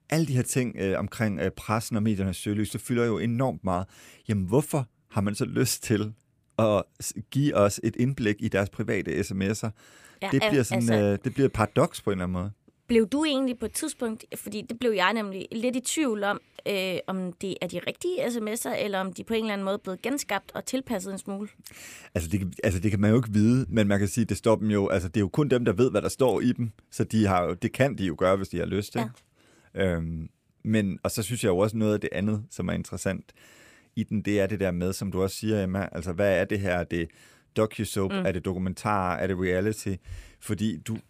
alle de her ting øh, omkring øh, pressen og medierne, så fylder jeg jo enormt meget. Jamen hvorfor har man så lyst til? og give os et indblik i deres private sms'er. Ja, det bliver øh, altså, øh, et paradoks på en eller anden måde. Blev du egentlig på et tidspunkt, fordi det blev jeg nemlig lidt i tvivl om, øh, om det er de rigtige sms'er, eller om de på en eller anden måde er blevet genskabt og tilpasset en smule? Altså det, altså det kan man jo ikke vide, men man kan sige, det står dem jo, altså det er jo kun dem, der ved, hvad der står i dem, så de har, det kan de jo gøre, hvis de har lyst ja. øhm, Men Og så synes jeg jo også noget af det andet, som er interessant, i den, det er det der med, som du også siger, Emma, altså hvad er det her? Er det soap? Mm. Er det dokumentar? Er det reality? Fordi du,